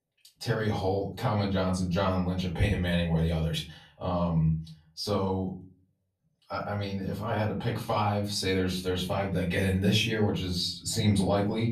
Terry Holt, Calvin Johnson, John Lynch, and Peyton Manning were the others. Um, so, I, I mean, if I had to pick five, say there's there's five that get in this year, which is seems likely,